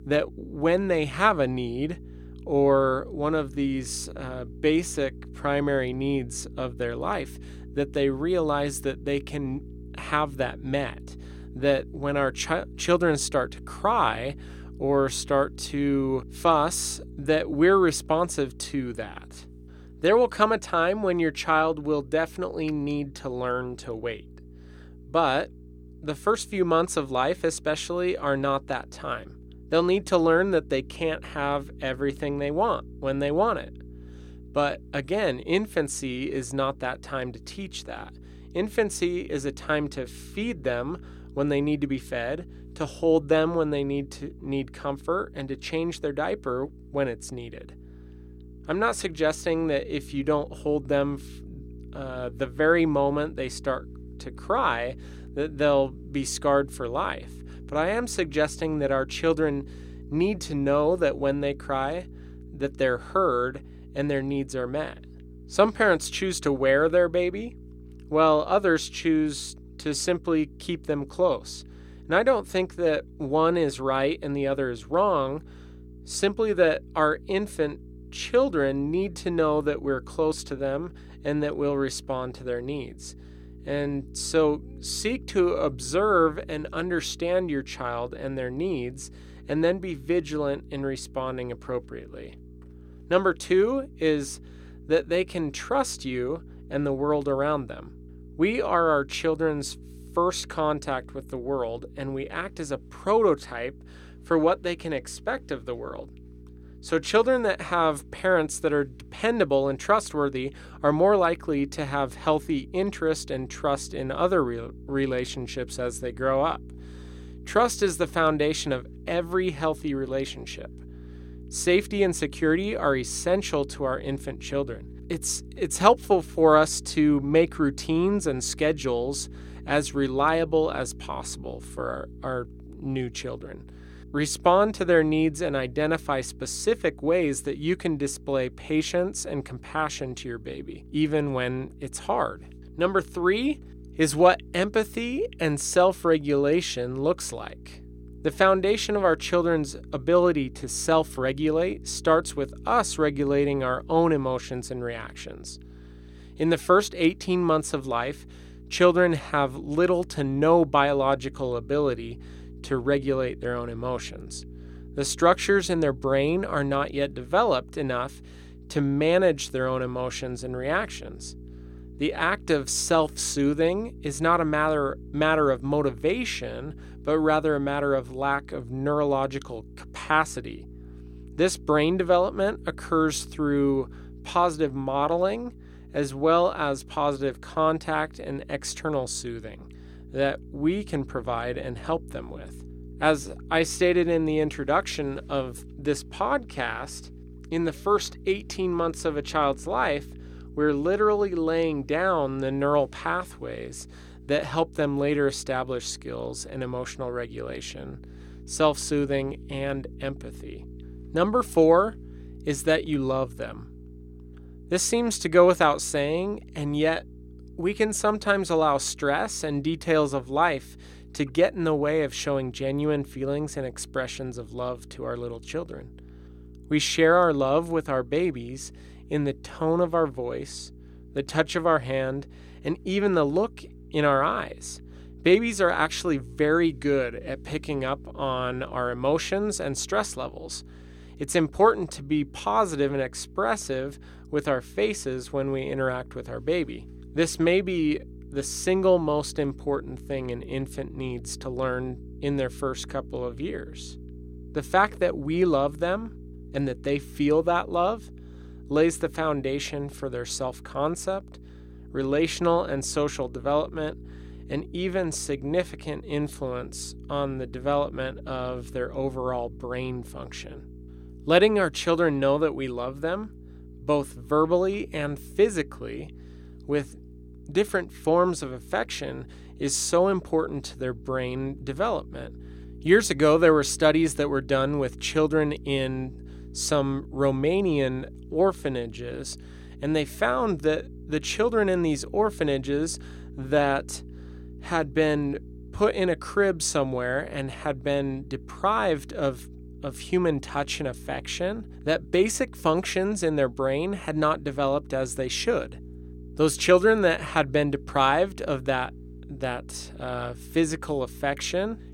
that when they have a need or one of these uh, basic primary needs of their life, that they realize that they can have that met. That when our chi- children start to cry, or start to fuss that we're responsive to that. There will come a time when your child will definitely need to learn to wait. But the first few months of life, especially, are not that time. They'll need to learn that they can't have everything they want when they want it. But again, infancy is not that time to teach that. Infancy is a time to feed them when they need to be fed. To hold them when they need to need comfort and to change their diaper when it's needed, I'm not suggesting that if you don't hold them f- uh, the very moment they start to cry, that they'll be scarred for life. but I am suggesting that our children need to know that when they cry that they're heard and their needs are met. Some parents choose to wear their baby while others choose to simply keep them close. And I don't think that one is right and the other is wrong, simply that our infant children need to know that we're close to them and that we'll respond to their needs. And so seek to observe and understand your child and their needs, and then be vigilant in responding appropriately. Number two is that they can trust you and the world around them. We are our children's. First contact with the world, and we act as a prototype for what they can expect of the world. So, children that have parents that are dependable and trustworthy are more likely to have healthy interest and trust in other re- relationships as they grow up. Trust is the foundation of every healthy relationship. Safety and security are essential to our infant children. It's, it's helpful for us to make routines and schedules. As reliable as possible for our, our new children. Respond to their needs and identify specific ways that you can display patience and compassion to your baby, even when it's hard. Number three is what empathy and self regulation looks like. The foundation of our children's ability to self regulate starts with us regulating our own emotions and reactions. In the first 18 months of life, Children have little to no biological ability to regulate their own emotions. The structures in their brain are not yet developed enough to manage their own emotions and reactions. The act of self soothing is not a matter, matter of motivation, but rather a matter of lack of neurological capacity. This brain development occurs through positive modeling as well as positive contact and external soothing that we can provide and help them with as i stated in the introduction of this podcast in the first 18 months of a child's life we're literally laying down the neural pathways that help them later establish skills in emotional regulation self soothing and empathy number 4 is that you love them this seems to go without saying, and yet we can sometimes allow stress and details of life to get in the way of showing genuine feelings and expressions of love to our little children. We share our love with our babies in the tone of our voice, the touch of our hand, and even the look in our eyes. Babies are actually very good at picking up on our emotions and stress levels. It's important to be positive and expressive with our faces when we interact with our baby. This may be the single most important thing an infant needs to learn in their first couple of years. The fact that we love them and that they feel that love lays the foundation for their self concept, relational and social development, and even significant influence on the development of their overall brain function. Letting our children know that we love them, both verbally and physically, with different forms of affection, is so important to their brain development. Years ago, there were studies that were done with children in some Romanian orphanages, and they found that the children in these orphanages that had been put in a crib somewhere and had been deprived of of human touch and affection, that basic functions in their brain had not developed as they should. Those children that had been deprived of that, that uh, physical affection